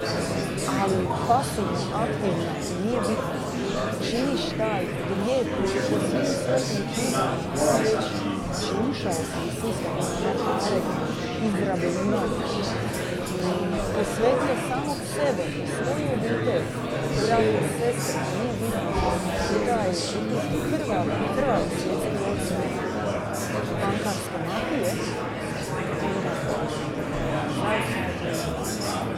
e, ali pasivno, aktivno, nije bitno, činiš taj grijeh koji je po svim svetim knjigama najveći, znači ušao si u sustav kamatarenja, izrabljivanja i posvetio samog sebe i svoju obitelj brate, sestro, nije bitno u, taj, u tu krvavi, krvavi svjetski ocean bankarske mafije, onda zaista